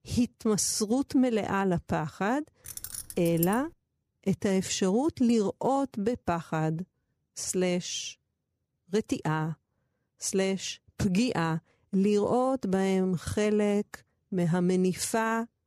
התמסרות מלאה לפחד, אלא את האפשרות לראות בפחד, סלש רתיעה, סלש פגיעה. לראות בהם חלק מהמניפה